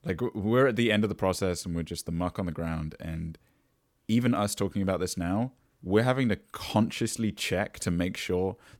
Like we're at the end of the process and we're just the muck on the ground. And even us talking about this now, we're having to consciously check to make sure